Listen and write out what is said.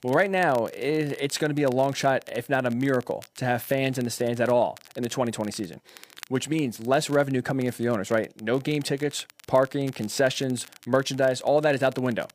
Well, right now, it's gonna be a long shot, if not a miracle, to have fans in the stands at all in the 2020 season. Which means less revenue coming in for the owners, right? No game tickets, parking, concessions, merchandise, all of that is out the window.